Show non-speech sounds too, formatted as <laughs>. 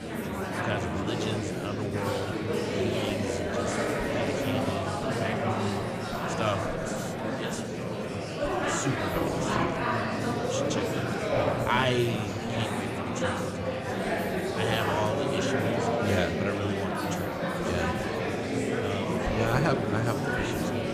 all kinds of religions and underworld yeah. dealings and just backhanded backroom stuff. It's it's. Super nice. Yeah. Like you should check that out. I can't wait for the trade to come out. I have all the issues. Yeah. But I really want that trade. <laughs> yeah. Um Yeah, I have I have the issues.